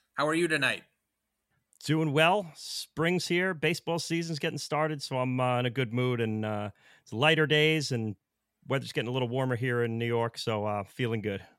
How are you tonight? Doing well. Spring's here. Baseball season's getting started, so I'm uh, in a good mood, and uh, it's lighter days, and weather's getting a little warmer here in New York. So i uh, feeling good.